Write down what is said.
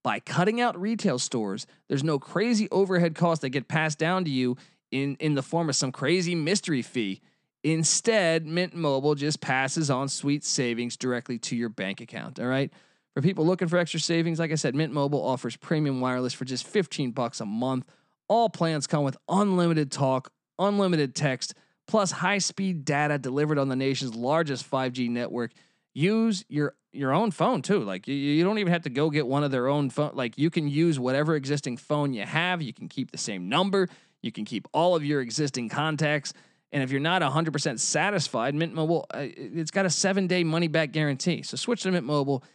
by cutting out retail stores there's no crazy overhead costs that get passed down to you in in the form of some crazy mystery fee instead mint mobile just passes on sweet savings directly to your bank account all right for people looking for extra savings like i said mint mobile offers premium wireless for just 15 bucks a month all plans come with unlimited talk unlimited text plus high speed data delivered on the nation's largest 5g network use your your own phone too like you, you don't even have to go get one of their own phone like you can use whatever existing phone you have you can keep the same number you can keep all of your existing contacts and if you're not 100% satisfied, Mint Mobile it's got a 7-day money back guarantee. So switch to Mint Mobile